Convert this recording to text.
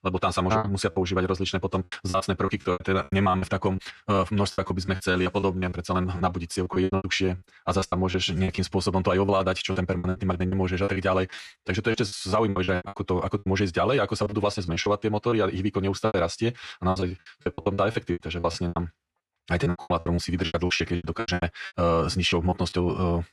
lebo tam sa môžu, musia používať rozličné potom vzácne prvky, ktoré teda nemáme v takom uh, množstve, ako by sme chceli a podobne. Predsa len nabudiť cievku je jednoduchšie a zase tam môžeš nejakým spôsobom to aj ovládať, čo ten permanentný magnet nemôžeš a tak ďalej. Takže to je ešte zaujímavé, že ako, to, ako to môže ísť ďalej, ako sa budú vlastne zmenšovať tie motory a ich výkon neustále rastie. A naozaj to je potom tá efektivita, že vlastne nám aj ten akumulátor musí vydržať dlhšie, keďže dokážeme uh, s nižšou hmotnosťou